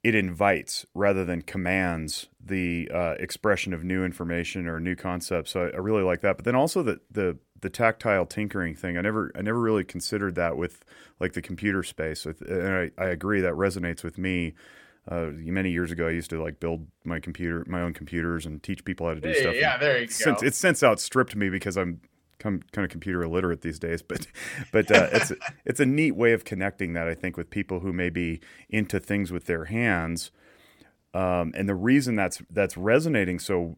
it invites rather than commands the uh, expression of new information or new concepts. So I, I really like that. But then also the the the tactile tinkering thing. I never I never really considered that with like the computer space. And I, I agree that resonates with me. Uh, many years ago, I used to like build my computer my own computers and teach people how to do yeah, stuff. Yeah, there you go. Sense, it since outstripped me because I'm kind of computer illiterate these days, but but uh, it's it's a neat way of connecting that I think with people who may be into things with their hands, um, and the reason that's that's resonating so